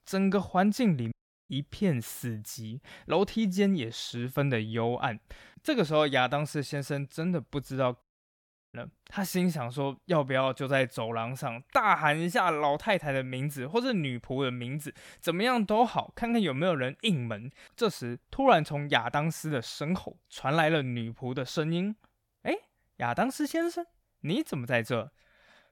整个环境里一片死寂，楼梯间也十分的幽暗。这个时候，亚当斯先生真的不知道该了。他心想说，要不要就在走廊上大喊一下老太太的名字，或者女仆的名字，怎么样都好，看看有没有人应门。这时，突然从亚当斯的身后传来了女仆的声音：“哎，亚当斯先生，你怎么在这？”